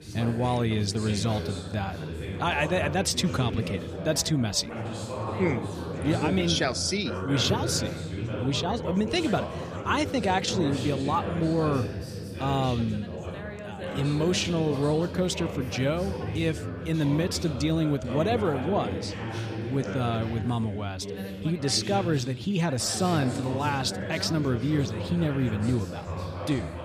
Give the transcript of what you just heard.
and Wally is the result of that. I, I, that's too complicated. That's too messy. Hmm. Yeah. You know, well, I mean, we shall see. We shall see. We shall. I mean, think about it. I think actually it would be a lot more. Um, uh, emotional roller coaster for Joe. If in the midst of dealing with whatever it was with uh, with Mama West, he discovers that he had a son for the last X number of years that he never even knew about. Dude,